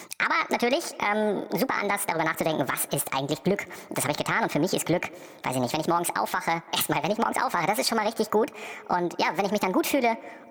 Aber natürlich, ähm, super Anlass, darüber nachzudenken, was ist eigentlich Glück? Das habe ich getan und für mich ist Glück, weiß ich nicht, wenn ich morgens aufwache, erstmal, wenn ich morgens aufwache, das ist schon mal richtig gut. Und ja, wenn ich mich dann gut fühle